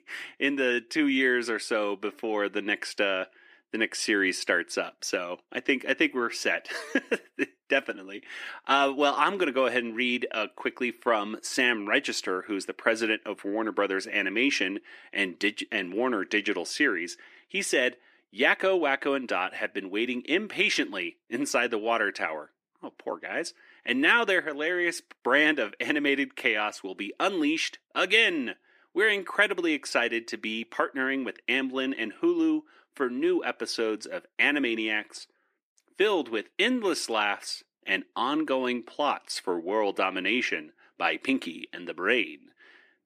in the in the two years or so before the next uh the next series starts up. So I think I think we're set. Definitely. Uh, well, I'm going to go ahead and read uh, quickly from Sam Register, who is the president of Warner Brothers Animation and dig- and Warner Digital Series. He said. Yakko, Wacko, and Dot have been waiting impatiently inside the water tower. Oh, poor guys. And now their hilarious brand of animated chaos will be unleashed again. We're incredibly excited to be partnering with Amblin and Hulu for new episodes of Animaniacs, filled with endless laughs and ongoing plots for world domination by Pinky and the Brain